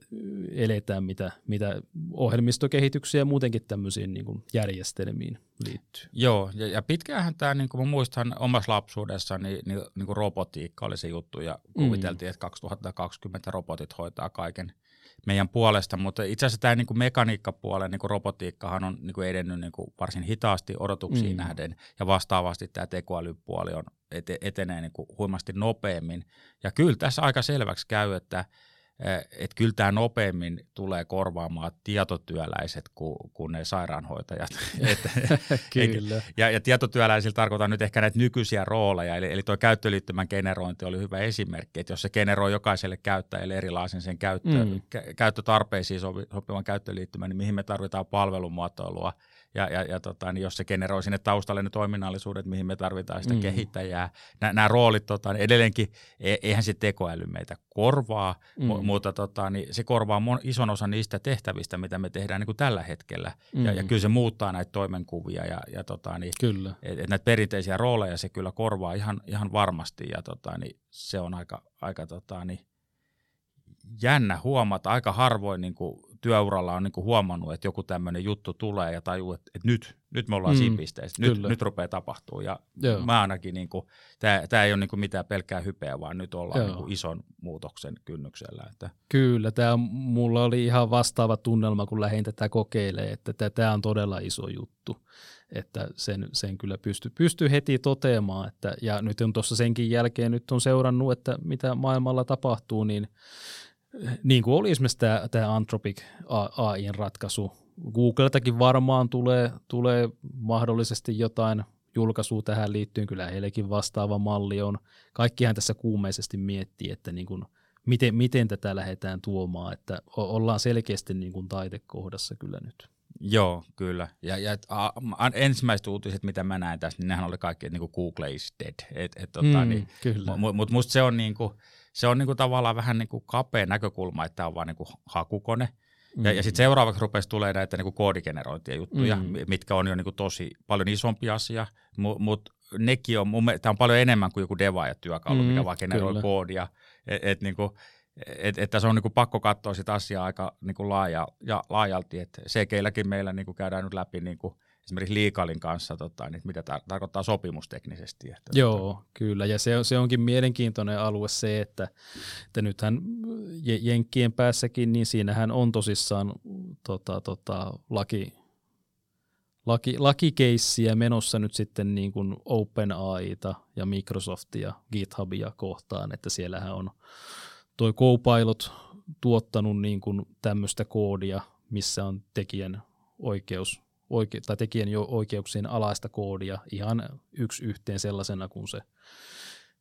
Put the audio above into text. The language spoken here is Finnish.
eletään, mitä, mitä ohjelmistokehityksiä ja muutenkin tämmöisiin niin järjestelmiin liittyy. Joo ja tämä, niin kuin muistan omassa lapsuudessani, niin kuin robotiikka oli se juttu ja kuviteltiin, mm. että 2020 robotit hoitaa kaiken. Meidän puolesta, mutta itse asiassa tämä niinku mekaniikkapuolen niinku robotiikkahan on niinku edennyt niinku varsin hitaasti odotuksiin mm. nähden ja vastaavasti tämä tekoälyn puoli on etenee niinku huimasti nopeammin ja kyllä tässä aika selväksi käy, että että kyllä tämä nopeammin tulee korvaamaan tietotyöläiset kuin ku ne sairaanhoitajat. Et, et, kyllä. Et, ja, ja tietotyöläisillä tarkoitan nyt ehkä näitä nykyisiä rooleja, eli, eli tuo käyttöliittymän generointi oli hyvä esimerkki, että jos se generoi jokaiselle käyttäjälle erilaisen sen käyttö, mm. kä- käyttötarpeisiin sopivan käyttöliittymän, niin mihin me tarvitaan palvelumuotoilua. Ja, ja, ja tota, niin jos se generoi sinne taustalle ne toiminnallisuudet, mihin me tarvitaan sitä mm. kehittäjää. N- nämä roolit tota, edelleenkin, e- eihän se tekoäly meitä korvaa, mm. mutta tota, niin se korvaa ison osa niistä tehtävistä, mitä me tehdään niin kuin tällä hetkellä. Mm. Ja, ja kyllä se muuttaa näitä toimenkuvia. Ja, ja, tota, niin, kyllä. Et, et näitä perinteisiä rooleja se kyllä korvaa ihan, ihan varmasti. Ja tota, niin se on aika, aika tota, niin jännä huomata, aika harvoin, niin kuin, työuralla on niinku huomannut, että joku tämmöinen juttu tulee ja tajuu, että nyt, nyt me ollaan mm, siinä pisteessä, nyt, kyllä. nyt rupeaa tapahtuu Ja Joo. mä ainakin, niinku, tämä ei ole niinku mitään pelkkää hypeä, vaan nyt ollaan niinku ison muutoksen kynnyksellä. Että. Kyllä, tämä mulla oli ihan vastaava tunnelma, kun lähdin tätä kokeilemaan, että tämä on todella iso juttu. Että sen, sen kyllä pystyy pysty heti toteamaan, että, ja nyt on tuossa senkin jälkeen nyt on seurannut, että mitä maailmalla tapahtuu, niin niin kuin oli esimerkiksi tämä, tämä Antropic AI-ratkaisu. Googletakin varmaan tulee, tulee mahdollisesti jotain julkaisua tähän liittyen, kyllä heillekin vastaava malli on. Kaikkihan tässä kuumeisesti miettii, että niin kuin, miten, miten tätä lähdetään tuomaan, että ollaan selkeästi niin kuin taitekohdassa kyllä nyt. Joo, kyllä. Ja, ja a, ensimmäiset uutiset, mitä mä näen tässä, niin nehän oli kaikki, että niin Google is dead. Hmm, niin. Mutta musta se on niin kuin, se on niinku tavallaan vähän niinku kapea näkökulma, että tämä on vain niinku hakukone. Mm. Ja, ja sitten seuraavaksi rupesi tulee näitä niinku koodigenerointia juttuja, mm. mitkä on jo niinku tosi paljon mm. isompi asia. Mutta mut nekin on, tämä on paljon enemmän kuin joku devaajatyökalu, ja työkalu, mm, mikä vaan generoi kyllä. koodia. Että et, et, et, et, et se on niinku pakko katsoa sitä asiaa aika niinku laaja, ja laajalti. Että se, keilläkin meillä niinku käydään nyt läpi... Niinku esimerkiksi liikalin kanssa, mitä tarkoittaa sopimusteknisesti. Joo, kyllä, ja se, onkin mielenkiintoinen alue se, että, että nythän Jenkkien päässäkin, niin siinähän on tosissaan tota, tota laki, laki, lakikeissiä menossa nyt sitten niin kuin Open ja Microsoftia, GitHubia kohtaan, että siellähän on toi Copilot tuottanut niin kuin tämmöistä koodia, missä on tekijän oikeus tai tekijän oikeuksien alaista koodia ihan yksi yhteen sellaisena kuin se